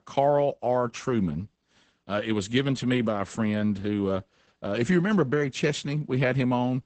Carl R. Truman. Uh, it was given to me by a friend who, uh, uh, if you remember Barry Chesney, we had him on.